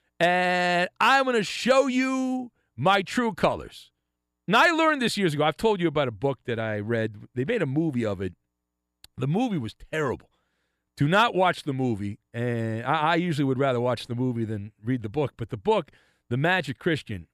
and I'm going to show you my true colors. Now, I learned this years ago. I've told you about a book that I read. They made a movie of it. The movie was terrible. Do not watch the movie. And I, I usually would rather watch the movie than read the book, but the book. The Magic Christian,